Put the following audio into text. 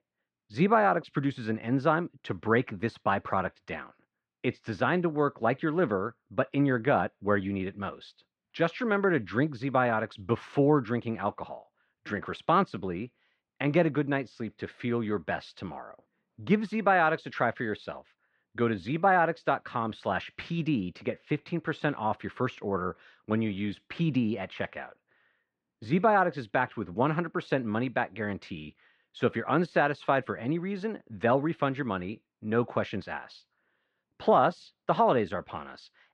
ZBiotics produces an enzyme to break this byproduct down. It's designed to work like your liver, but in your gut where you need it most. Just remember to drink zebiotics before drinking alcohol. Drink responsibly, and get a good night's sleep to feel your best tomorrow. Give Zebiotics a try for yourself. Go to zbiotics.com/pd to get 15% off your first order when you use PD at checkout. Zbiotics is backed with 100% money back guarantee, so if you're unsatisfied for any reason, they'll refund your money, no questions asked. Plus, the holidays are upon us,